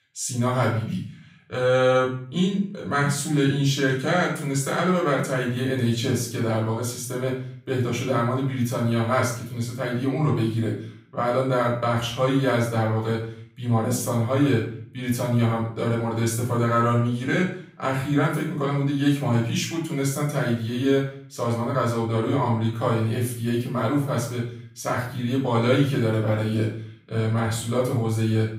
سینا حبیبی این محصول این شرکت تونسته علاوه بر تاییدیه NHS که در واقع سیستم بهداشت و درمان بریتانیا هست که تونسته تاییدیه اون رو بگیره و الان در بخش هایی از در واقع بیمارستان های بریتانیا هم داره مورد استفاده قرار میگیره اخیرا فکر میکنم حدود یک ماه پیش بود تونستن تاییدیه سازمان غذا و داروی آمریکا یعنی FDA که معروف هست به سختگیری بالایی که داره برای محصولات حوزه